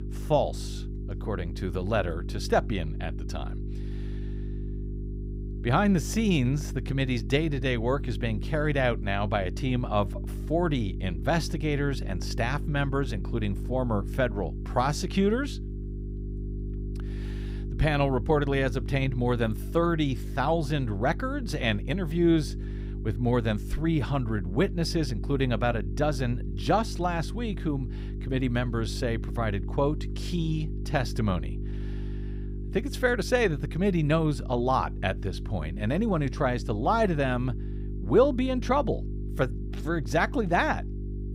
false, according to the letter to Stepion at the time. Behind the scenes, the committee's day-to-day work is being carried out now by a team of 40 investigators and staff members, including former federal prosecutors. The panel reportedly has obtained more than 30,000 records and interviews with more than 300 witnesses including about a dozen just last week whom committee members say provided quote key testimony. I think it's fair to say that the committee knows a lot at this point and anyone who tries to lie to them will be in trouble for for exactly that